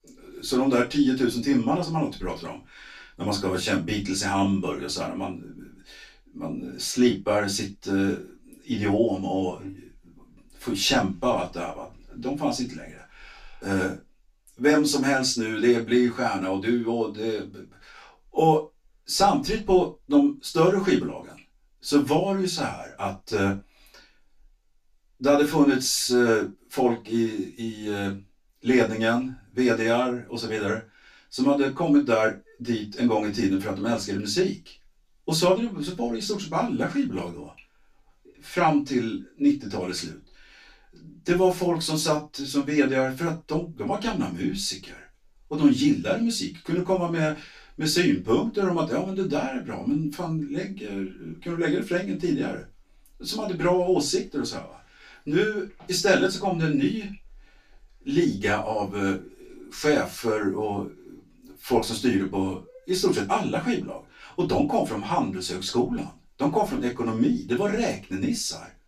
Så de där 10 000 timmarna som man alltid pratar om. När man ska ha Beatles i Hamburg och så här. När man, man slipar sitt uh, idiom och mm. får kämpa och allt det här. Va? De fanns inte längre. Uh, vem som helst nu, det blir stjärna och du och, det. och Samtidigt på de större skivbolagen så var det ju så här att eh, det hade funnits eh, folk i, i ledningen, VDR och så vidare, som hade kommit där dit en gång i tiden för att de älskade musik. Och så, det, så var det i stort sett alla skivbolag då, fram till 90-talets slut. Det var folk som satt som vd, för att de, de var gamla musiker. Och de gillade musik, kunde komma med, med synpunkter. om att ja, men Det där är bra, men kan du lägga refrängen tidigare? Som hade bra åsikter och så. Här, va? Nu istället så kom det en ny liga av eh, chefer och folk som styrde på i stort sett alla skivbolag. Och de kom från Handelshögskolan. De kom från ekonomi, det var räknenissar.